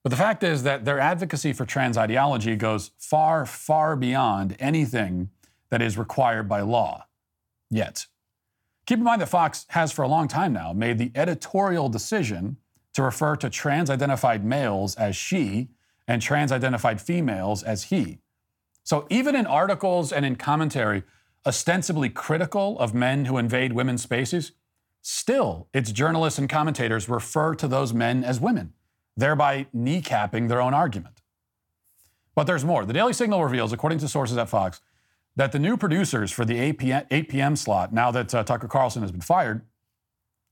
But the fact is that their advocacy for trans ideology goes far, far beyond anything that is required by law yet. Keep in mind that Fox has for a long time now made the editorial decision to refer to trans identified males as she and trans identified females as he. So even in articles and in commentary ostensibly critical of men who invade women's spaces, still its journalists and commentators refer to those men as women, thereby kneecapping their own argument. But there's more. The Daily Signal reveals, according to sources at Fox, that the new producers for the 8 p.m. slot, now that uh, Tucker Carlson has been fired,